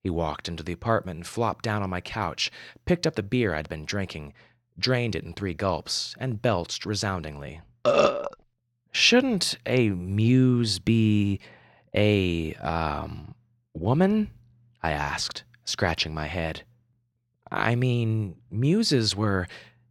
he walked into the apartment and flopped down on my couch picked up the beer i'd been drinking drained it in three gulps and belched resoundingly. Uh. shouldn't a muse be a um woman i asked scratching my head. I mean, muses were